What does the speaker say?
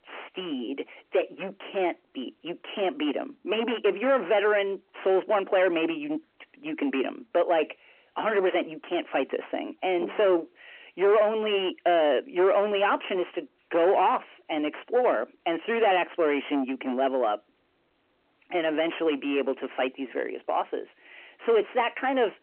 steed that you can't beat you can't beat him maybe if you're a veteran soulsborne player maybe you you can beat him but like 100% you can't fight this thing and yeah. so your only uh, your only option is to go off and explore and through that exploration you can level up and eventually be able to fight these various bosses. So it's that kind of